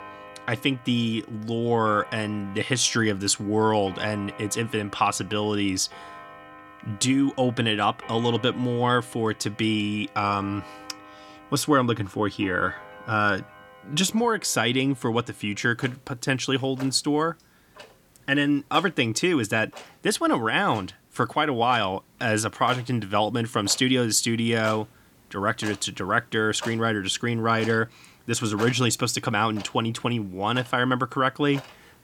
I think the lore and the history of this world and its infinite possibilities do open it up a little bit more for it to be um, what's where i'm looking for here uh, just more exciting for what the future could potentially hold in store and then other thing too is that this went around for quite a while as a project in development from studio to studio director to director screenwriter to screenwriter this was originally supposed to come out in 2021 if i remember correctly